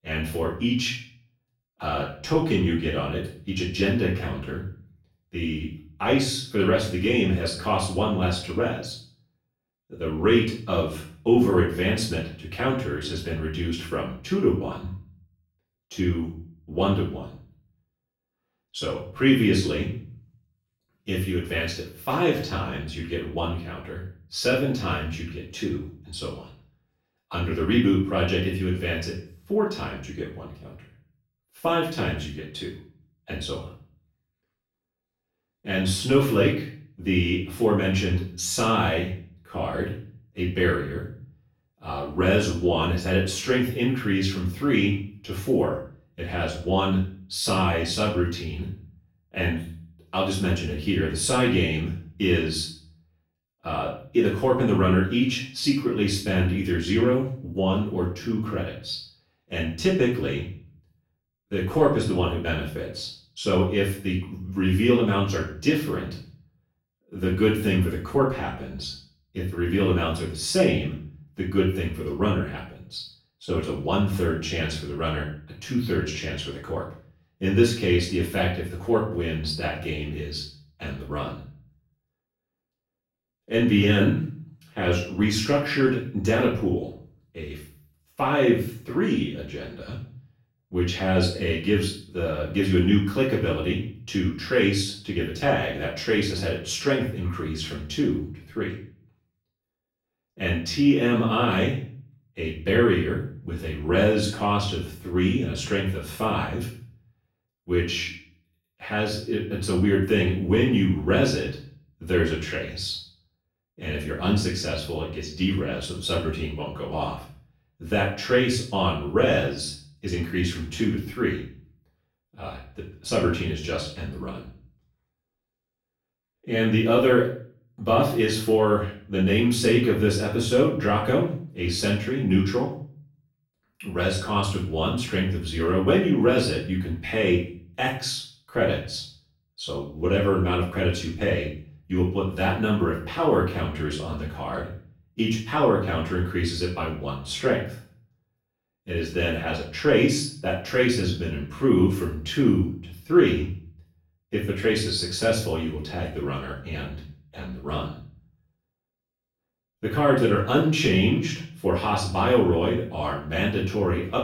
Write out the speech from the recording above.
for each uh, token you get on it, each agenda counter, the ice for the rest of the game has cost one less to res. The rate of over advancement to counters has been reduced from two to one to one to one. So previously, if you advanced it five times, you'd get one counter, seven times you'd get two, and so on. Under the reboot project, if you advance it four times, you get one counter, five times you get two, and so on. And Snowflake, the aforementioned Psi card, a barrier, uh, Res One has had its strength increase from three to four. It has one Psi subroutine and I'll just mention it here. The Psy game is uh, the corp and the runner each secretly spend either zero, one, or two credits. And typically, the corp is the one who benefits. So if the revealed amounts are different, the good thing for the corp happens. If the revealed amounts are the same, the good thing for the runner happens. So it's a one third chance for the runner, a two thirds chance for the corp. In this case, the effect if the Corp wins, that game is and the run. NBN has restructured data pool, a 5-3 agenda, which has a, gives, the, gives you a new click ability to trace to give a tag. That trace has had its strength increased from 2 to 3. And TMI, a barrier with a res cost of three and a strength of 5, which has it's a weird thing when you res it, there's a trace, and if you're unsuccessful, it gets d-res, so the subroutine won't go off. That trace on res is increased from two to three. Uh, the subroutine is just end the run. And the other buff is for the namesake of this episode, Draco, a sentry, neutral. Res cost of one, strength of zero. When you res it, you can pay. X credits, so whatever amount of credits you pay, you will put that number of power counters on the card. Each power counter increases it by one strength. It is then has a trace. That trace has been improved from two to three. If the trace is successful, you will tag the runner and and the run. The cards that are unchanged for Haas Bioroid are mandatory